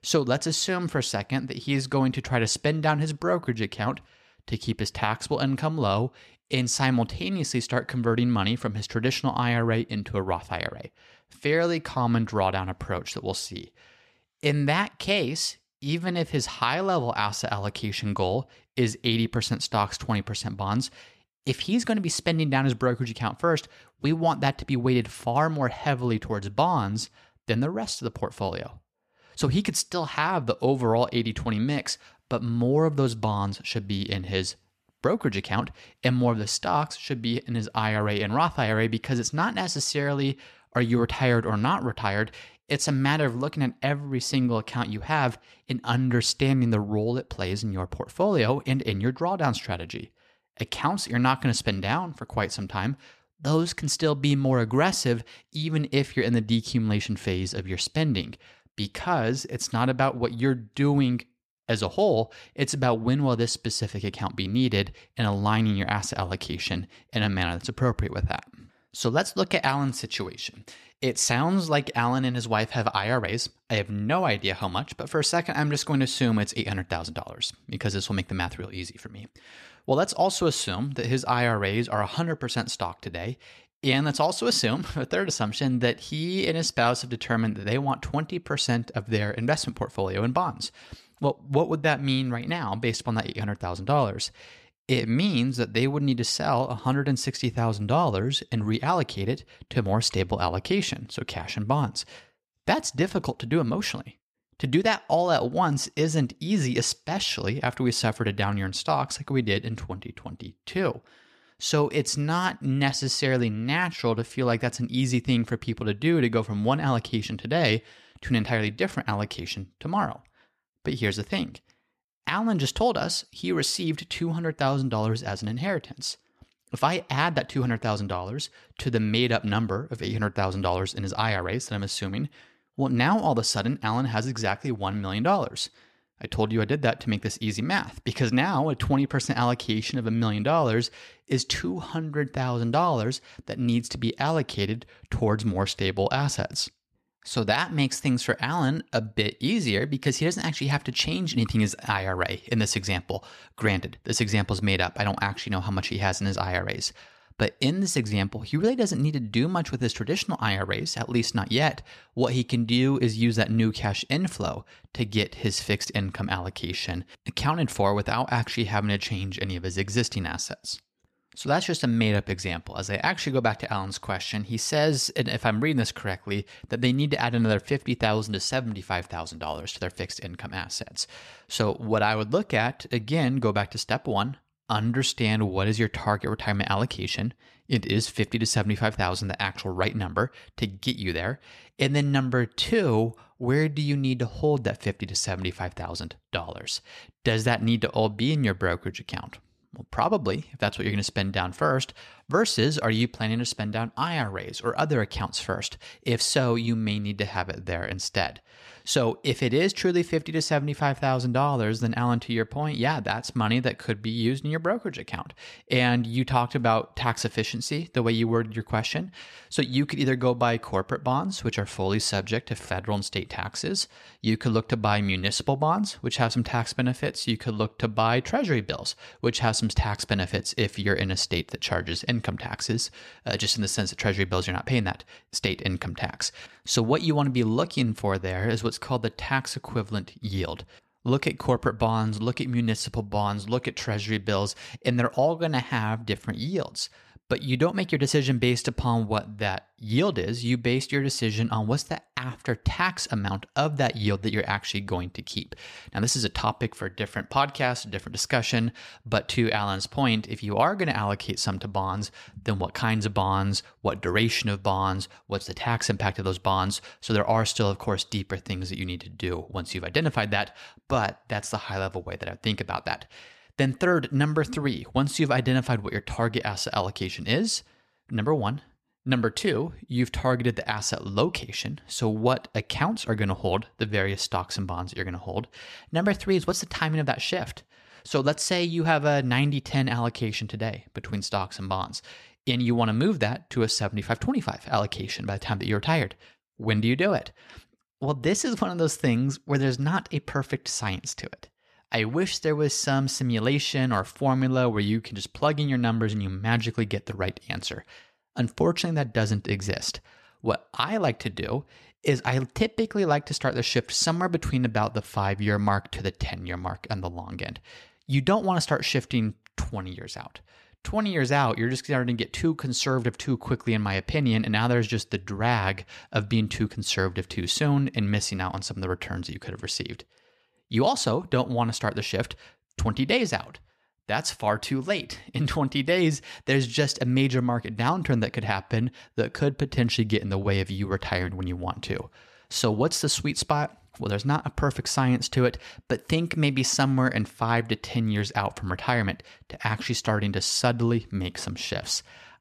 so let's assume for a second that he is going to try to spend down his brokerage account to keep his taxable income low and simultaneously start converting money from his traditional ira into a roth ira fairly common drawdown approach that we'll see in that case even if his high-level asset allocation goal is 80% stocks 20% bonds if he's going to be spending down his brokerage account first, we want that to be weighted far more heavily towards bonds than the rest of the portfolio. So he could still have the overall 80 20 mix, but more of those bonds should be in his brokerage account and more of the stocks should be in his IRA and Roth IRA because it's not necessarily are you retired or not retired? It's a matter of looking at every single account you have and understanding the role it plays in your portfolio and in your drawdown strategy accounts that you're not going to spend down for quite some time those can still be more aggressive even if you're in the decumulation phase of your spending because it's not about what you're doing as a whole it's about when will this specific account be needed and aligning your asset allocation in a manner that's appropriate with that so let's look at Alan's situation. It sounds like Alan and his wife have IRAs. I have no idea how much, but for a second, I'm just going to assume it's $800,000 because this will make the math real easy for me. Well, let's also assume that his IRAs are 100% stock today. And let's also assume, a third assumption, that he and his spouse have determined that they want 20% of their investment portfolio in bonds. Well, what would that mean right now based upon that $800,000? it means that they would need to sell $160000 and reallocate it to more stable allocation so cash and bonds that's difficult to do emotionally to do that all at once isn't easy especially after we suffered a down year in stocks like we did in 2022 so it's not necessarily natural to feel like that's an easy thing for people to do to go from one allocation today to an entirely different allocation tomorrow but here's the thing Alan just told us he received $200,000 as an inheritance. If I add that $200,000 to the made up number of $800,000 in his IRAs that I'm assuming, well, now all of a sudden, Alan has exactly $1 million. I told you I did that to make this easy math because now a 20% allocation of $1 million is $200,000 that needs to be allocated towards more stable assets. So that makes things for Alan a bit easier because he doesn't actually have to change anything in his IRA. In this example, granted, this example is made up. I don't actually know how much he has in his IRAs, but in this example, he really doesn't need to do much with his traditional IRAs. At least not yet. What he can do is use that new cash inflow to get his fixed income allocation accounted for without actually having to change any of his existing assets. So that's just a made up example. As I actually go back to Alan's question, he says, and if I'm reading this correctly, that they need to add another $50,000 to $75,000 to their fixed income assets. So, what I would look at again, go back to step one, understand what is your target retirement allocation. It is $50,000 to $75,000, the actual right number to get you there. And then, number two, where do you need to hold that $50,000 to $75,000? Does that need to all be in your brokerage account? Well, probably, if that's what you're going to spend down first versus are you planning to spend down IRAs or other accounts first? If so, you may need to have it there instead. So if it is truly fifty dollars to $75,000, then Alan, to your point, yeah, that's money that could be used in your brokerage account. And you talked about tax efficiency, the way you worded your question. So you could either go buy corporate bonds, which are fully subject to federal and state taxes. You could look to buy municipal bonds, which have some tax benefits. You could look to buy treasury bills, which have some tax benefits if you're in a state that charges and Income taxes, uh, just in the sense that treasury bills, you're not paying that state income tax. So, what you want to be looking for there is what's called the tax equivalent yield. Look at corporate bonds, look at municipal bonds, look at treasury bills, and they're all going to have different yields. But you don't make your decision based upon what that yield is. You base your decision on what's the after-tax amount of that yield that you're actually going to keep. Now, this is a topic for a different podcasts, different discussion. But to Alan's point, if you are going to allocate some to bonds, then what kinds of bonds? What duration of bonds? What's the tax impact of those bonds? So there are still, of course, deeper things that you need to do once you've identified that. But that's the high-level way that I think about that. Then, third, number three, once you've identified what your target asset allocation is, number one. Number two, you've targeted the asset location. So, what accounts are going to hold the various stocks and bonds that you're going to hold? Number three is what's the timing of that shift? So, let's say you have a 90 10 allocation today between stocks and bonds, and you want to move that to a 75 25 allocation by the time that you're retired. When do you do it? Well, this is one of those things where there's not a perfect science to it. I wish there was some simulation or formula where you can just plug in your numbers and you magically get the right answer. Unfortunately, that doesn't exist. What I like to do is I typically like to start the shift somewhere between about the 5-year mark to the 10-year mark and the long end. You don't want to start shifting 20 years out. 20 years out, you're just starting to get too conservative too quickly in my opinion, and now there's just the drag of being too conservative too soon and missing out on some of the returns that you could have received. You also don't want to start the shift 20 days out. That's far too late. In 20 days, there's just a major market downturn that could happen that could potentially get in the way of you retiring when you want to. So, what's the sweet spot? Well, there's not a perfect science to it, but think maybe somewhere in five to 10 years out from retirement to actually starting to suddenly make some shifts.